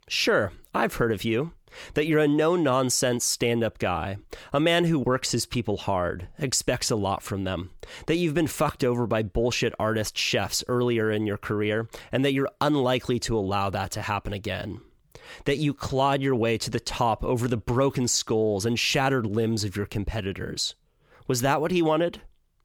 sure, I've heard of you. That you're a no nonsense stand up guy. A man who works his people hard, expects a lot from them. That you've been fucked over by bullshit artist chefs earlier in your career, and that you're unlikely to allow that to happen again that you clawed your way to the top over the broken skulls and shattered limbs of your competitors. Was that what he wanted?